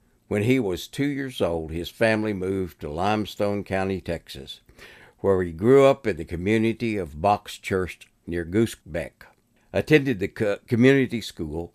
when he was two years old, his family moved to Limestone County, Texas, where he grew up in the community of Box Church near Goosebeck, Attended the c- community school